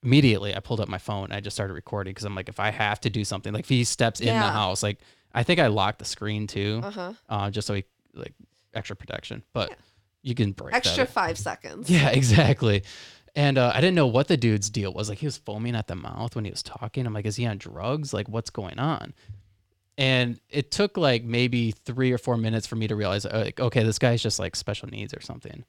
immediately, I pulled up my phone. And I just started recording because I'm like, if I have to do something, like if he steps yeah. in the house, like I think I locked the screen too, uh-huh. uh huh, just so he like extra protection. But yeah. you can break extra that five seconds. Yeah, exactly. And uh, I didn't know what the dude's deal was. Like he was foaming at the mouth when he was talking. I'm like, is he on drugs? Like what's going on? and it took like maybe three or four minutes for me to realize like, okay this guy's just like special needs or something